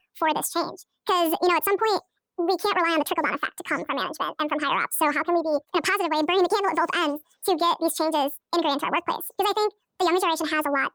for this change because you know at some point we can't rely on the trickle-down effect to come from management and from higher up so how can we be in a positive way burning the candle at both ends to get these changes integrated into our workplace because i think the younger generation has a lot